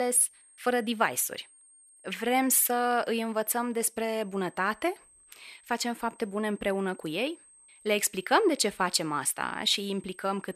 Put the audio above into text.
fără device-uri. Vrem să îi învățăm despre bunătate, facem fapte bune împreună cu ei, le explicăm de ce facem asta și îi implicăm